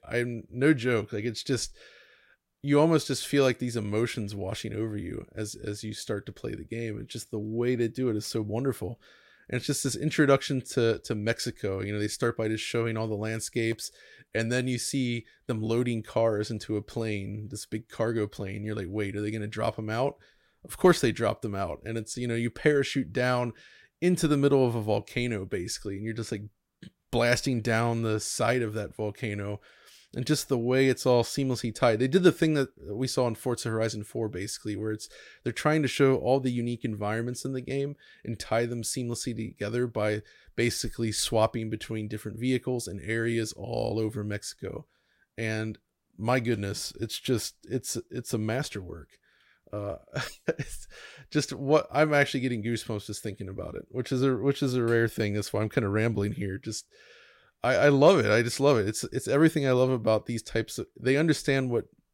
I'm no joke. Like it's just you almost just feel like these emotions washing over you as, as you start to play the game. It's just the way to do it is so wonderful and it's just this introduction to to Mexico you know they start by just showing all the landscapes and then you see them loading cars into a plane this big cargo plane you're like wait are they going to drop them out of course they drop them out and it's you know you parachute down into the middle of a volcano basically and you're just like blasting down the side of that volcano and just the way it's all seamlessly tied, they did the thing that we saw in Forza Horizon 4, basically, where it's they're trying to show all the unique environments in the game and tie them seamlessly together by basically swapping between different vehicles and areas all over Mexico. And my goodness, it's just it's it's a masterwork. Uh, it's just what I'm actually getting goosebumps just thinking about it, which is a which is a rare thing. That's why I'm kind of rambling here, just. I love it. I just love it. It's it's everything I love about these types. of They understand what